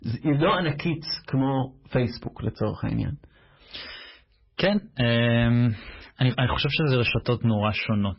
היא לא ענקית כמו פייסבוק לצורך העניין. כן אני חושב שזה רשתות נורא